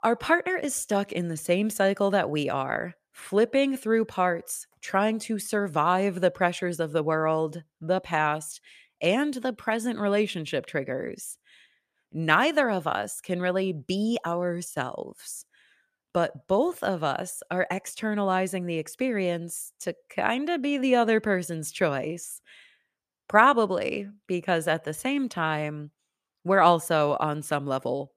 our partner is stuck in the same cycle that we are, flipping through parts, trying to survive the pressures of the world, the past, and the present relationship triggers. Neither of us can really be ourselves. But both of us are externalizing the experience to kind of be the other person's choice. Probably because at the same time, we're also, on some level,